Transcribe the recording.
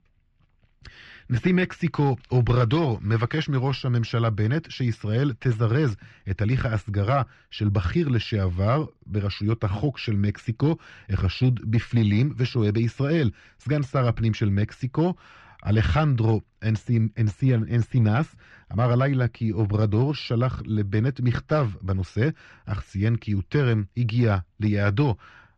נשיא מקסיקו, אוברדור, מבקש מראש הממשלה בנט שישראל תזרז את הליך ההסגרה של בכיר לשעבר ברשויות החוק של מקסיקו, החשוד בפלילים ושוהה בישראל. סגן שר הפנים של מקסיקו, אלחנדרו אנסינס, אנס, אמר הלילה כי אוברדור שלח לבנט מכתב בנושא, אך ציין כי הוא טרם הגיע ליעדו.